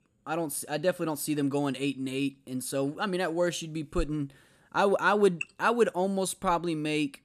I don't, I definitely don't see them going eight and eight. And so, I mean, at worst, you'd be putting, I I would I would almost probably make,